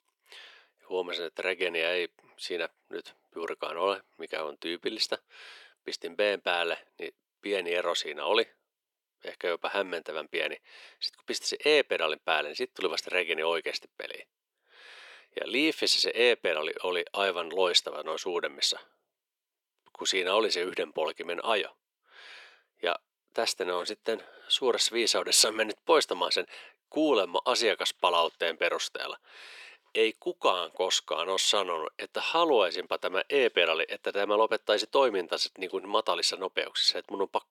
Huomasin, että regenia ei siinä nyt juurikaan ole, mikä on tyypillistä pistin B päälle, niin pieni ero siinä oli. Ehkä jopa hämmentävän pieni. Sitten kun pistin se E-pedalin päälle, niin sitten tuli vasta Regeni oikeasti peliin. Ja Leafissä se E-pedali oli aivan loistava noin uudemmissa, kun siinä oli se yhden polkimen ajo. Ja tästä ne on sitten suuressa viisaudessa mennyt poistamaan sen kuulemma asiakaspalautteen perusteella. Ei kukaan koskaan ole sanonut, että haluaisinpa tämä E-pedali, että tämä lopettaisi toimintansa niin matalissa nopeuksissa, että mun on